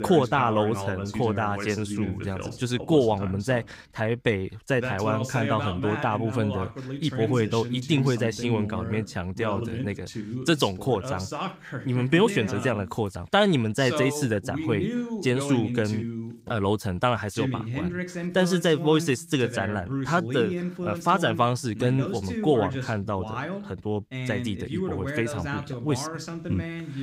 扩大楼层、扩大间数，这样子就是过往我们在台北、在台湾看到很多大部分的艺博会都一定会在新闻稿里面强调的那个这种扩张。你们没有选择这样的扩张，当然你们在这一次的展会间数跟呃楼层当然还是有把关，但是在 Voices 这个展览，它的呃发展方式跟我们过往看到的很多在地的艺博会非常不一样。为什么？嗯。